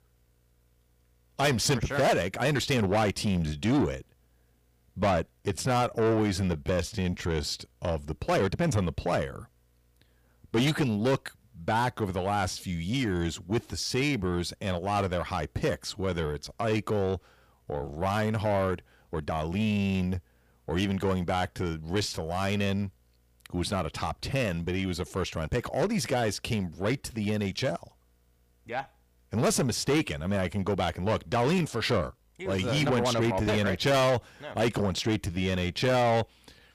I am sympathetic. Sure. I understand why teams do it, but it's not always in the best interest of the player. It depends on the player. But you can look back over the last few years with the Sabers and a lot of their high picks, whether it's Eichel or Reinhardt or Dahlin or even going back to Ristolainen, who was not a top 10 but he was a first round pick. All these guys came right to the NHL. Yeah. Unless I'm mistaken. I mean, I can go back and look. Daline for sure. He like he went straight to pick, the NHL. Right? Eichel went straight to the NHL.